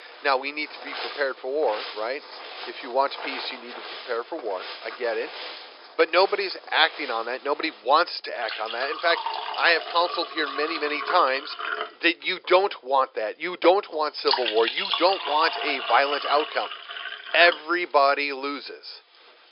Now we need to be prepared for war, right? If you want peace, you need to prepare for war. I get it. But nobody's acting on that. Nobody wants to act on that. In fact, I have counseled here many, many times that you don't want that. You don't want civil war. You don't want a violent outcome. Everybody loses.